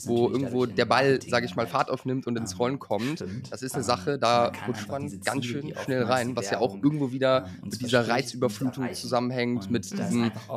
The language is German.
wo irgendwo der Ball, sage ich mal, Fahrt aufnimmt und ins Rollen kommt, das ist eine Sache. Da rutscht man ganz schön schnell rein, was ja auch irgendwo wieder mit dieser Reizüberflutung zusammenhängt, mit diesem,